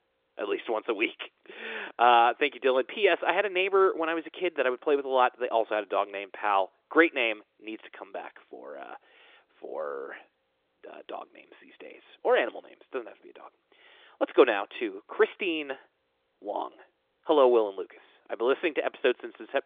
At least once a week. Uh, thank you, Dylan. P.S. I had a neighbor when I was a kid that I would play with a lot. They also had a dog named Pal. Great name. Needs to come back for uh, for uh, dog names these days or animal names. Doesn't have to be a dog. Let's go now to Christine Wong. Hello, Will and Lucas. I've been listening to episodes since